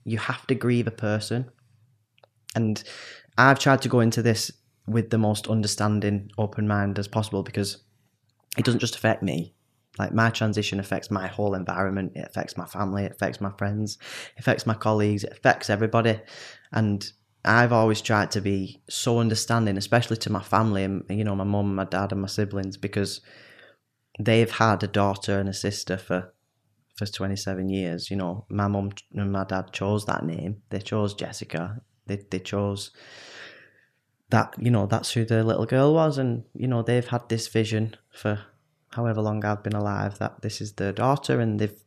you have to grieve a person and i've tried to go into this with the most understanding open mind as possible because it doesn't just affect me like my transition affects my whole environment it affects my family it affects my friends it affects my colleagues it affects everybody and i've always tried to be so understanding especially to my family and you know my mum my dad and my siblings because they've had a daughter and a sister for for 27 years you know my mum and my dad chose that name they chose jessica they, they chose that you know, that's who the little girl was, and you know they've had this vision for however long I've been alive. That this is their daughter, and they've